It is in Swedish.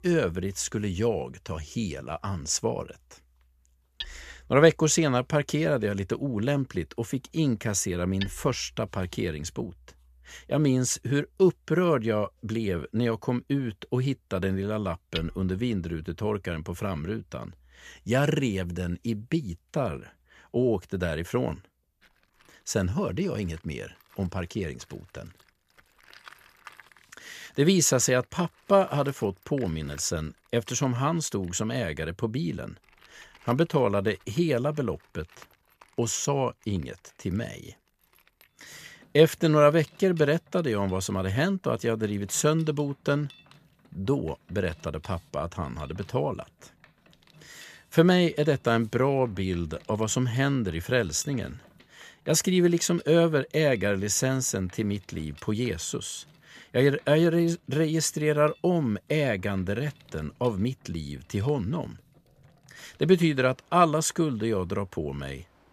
övrigt skulle jag ta hela ansvaret. Några veckor senare parkerade jag lite olämpligt och fick inkassera min första parkeringsbot. Jag minns hur upprörd jag blev när jag kom ut och hittade den lilla lappen under vindrutetorkaren på framrutan. Jag rev den i bitar och åkte därifrån. Sen hörde jag inget mer om parkeringsboten. Det visar sig att pappa hade fått påminnelsen eftersom han stod som ägare på bilen. Han betalade hela beloppet och sa inget till mig. Efter några veckor berättade jag om vad som hade hänt och att jag hade rivit sönder boten. Då berättade pappa att han hade betalat. För mig är detta en bra bild av vad som händer i frälsningen. Jag skriver liksom över ägarlicensen till mitt liv på Jesus. Jag registrerar om äganderätten av mitt liv till honom. Det betyder att alla skulder jag drar på mig